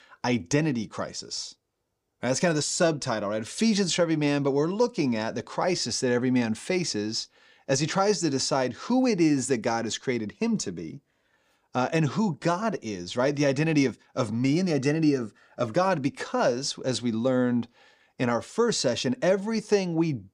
Identity Crisis. That's kind of the subtitle, right? Ephesians for every man, but we're looking at the crisis that every man faces as he tries to decide who it is that God has created him to be. Uh, and who God is, right? The identity of of me and the identity of of God, because as we learned in our first session, everything we